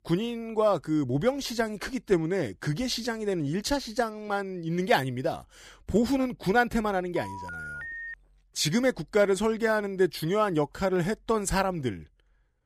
군인과 그 모병 시장이 크기 때문에 그게 시장이 되는 1차 시장만 있는 게 아닙니다. 보훈은 군한테만 하는 게 아니잖아요. 지금의 국가를 설계하는데 중요한 역할을 했던 사람들,